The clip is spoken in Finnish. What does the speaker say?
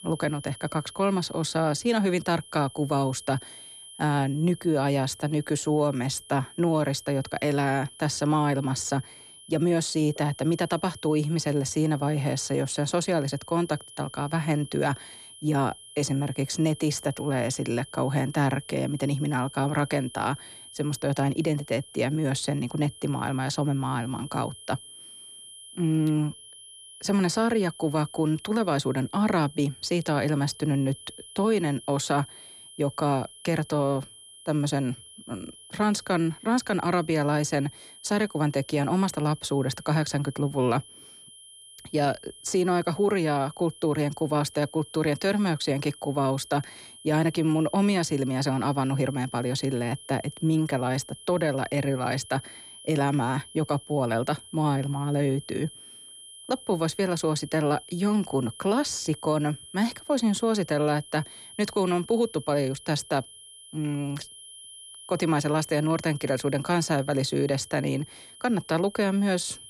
lukenut ehkä kaksi kolmasosaa. Siinä on hyvin tarkkaa kuvausta ää, nykyajasta, nyky Suomesta, nuorista, jotka elää tässä maailmassa. Ja myös siitä, että mitä tapahtuu ihmiselle siinä vaiheessa, jossa sosiaaliset kontaktit alkaa vähentyä ja esimerkiksi netistä tulee sille kauhean tärkeä, miten ihminen alkaa rakentaa semmoista jotain identiteettiä myös sen niin kuin nettimaailman ja somemaailman kautta. Mm, semmoinen sarjakuva kuin Tulevaisuuden arabi. Siitä on ilmestynyt nyt toinen osa, joka kertoo tämmöisen ranskan arabialaisen sarjakuvan tekijän omasta lapsuudesta 80-luvulla. Ja siinä on aika hurjaa kulttuurien kuvausta ja kulttuurien törmäyksienkin kuvausta. Ja ainakin mun omia silmiä se on avannut hirveän paljon sille, että et minkälaista todella erilaista elämää joka puolelta maailmaa löytyy. Loppuun voisi vielä suositella jonkun klassikon. Mä ehkä voisin suositella, että nyt kun on puhuttu paljon just tästä mm, kotimaisen lasten ja nuorten kirjallisuuden kansainvälisyydestä, niin kannattaa lukea myös